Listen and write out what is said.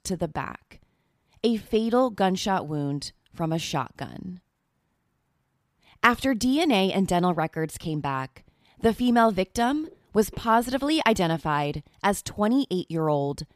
to the back, a fatal gunshot wound from a shotgun. After DNA and dental records came back, the female victim was positively identified as 28 year old